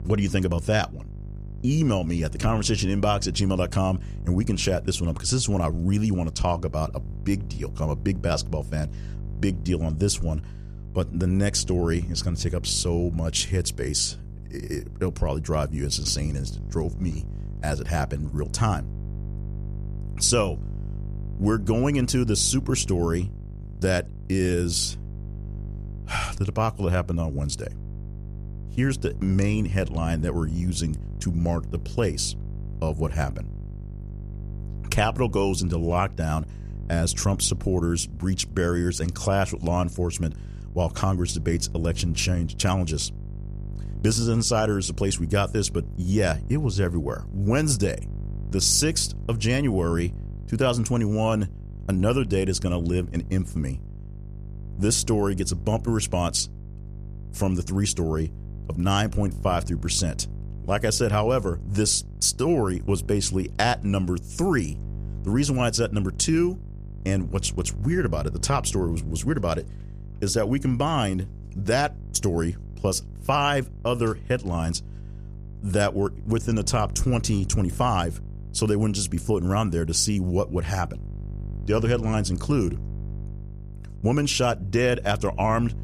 What do you think about that one? Email me at the conversation inbox at gmail.com and we can chat this one up because this is one I really want to talk about. A big deal. I'm a big basketball fan, big deal on this one. But the next story is going to take up so much headspace. It'll probably drive you as insane as it drove me as it happened in real time. So we're going into the super story that is the debacle that happened on Wednesday. Here's the main headline that we're using to mark the place of what happened. Capitol goes into lockdown as Trump supporters breach barriers and clash with law enforcement, while Congress debates election change challenges. Business Insider is the place we got this, but yeah, it was everywhere. Wednesday, the sixth of January, two thousand twenty-one, another date that's gonna live in infamy. This story gets a bumpy response from the three-story. Of 9.53%. Like I said, however, this story was basically at number three. The reason why it's at number two, and what's what's weird about it, the top story was, was weird about it, is that we combined that story plus five other headlines that were within the top 20, 25, so they wouldn't just be floating around there to see what would happen. The other headlines include Woman shot dead after armed